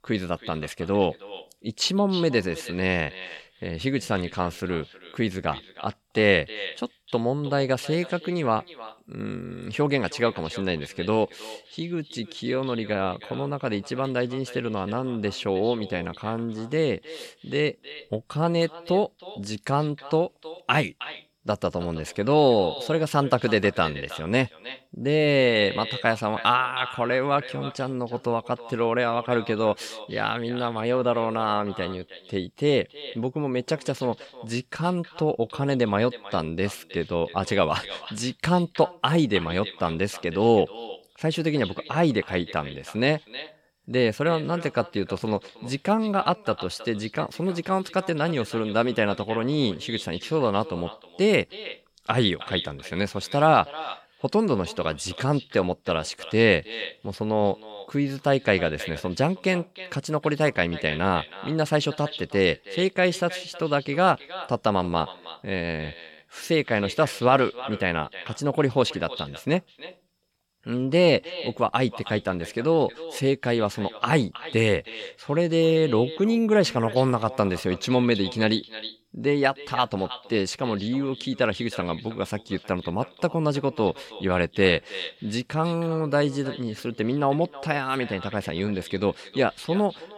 クイズだったんですけど、1問目でですね、えー、樋口さんに関するクイズがあって、ちょっと問題が正確にはうん表現が違うかもしんないですけど、樋口清きがこの中で一番大事にしてるのは何でしょうみたいな感じで、で、お金と時間と愛だったと思うんですけど、それが三択で出たんですよね。で、まあ、高谷さんは、ああこれはきょんちゃんのことわかってる俺はわかるけど、いやー、みんな迷うだろうなー、みたいに言っていて、僕もめちゃくちゃその時間とお金で迷ったんですけど、あ、違うわ。時間と愛で迷ったんですけど、最終的には僕愛で書いたんですね。で、それはなんでかっていうと、その時間があったとして、時間、その時間を使って何をするんだみたいなところに、樋口さん行きそうだなと思って、愛を書いたんですよね。そしたら、ほとんどの人が時間って思ったらしくて、もうそのクイズ大会がですね、そのじゃんけん勝ち残り大会みたいな、みんな最初立ってて、正解した人だけが立ったまんま、えー、不正解の人は座る、みたいな、勝ち残り方式だったんですね。ん,んで、僕は愛って書いたんですけど、正解はその愛で、それで6人ぐらいしか残んなかったんですよ、1問目でいきなり。で、やったと思って、しかも理由を聞いたら、ヒグチさんが僕がさっき言ったのと全く同じことを言われて、時間を大事にするってみんな思ったやーみたいに高橋さん言うんですけど、いや、その